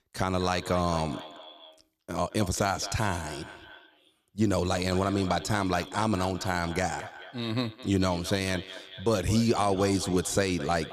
kind of like um uh, emphasized time you know like and what I mean by time like I'm an on time guy mm-hmm. you know what I'm saying but he always would say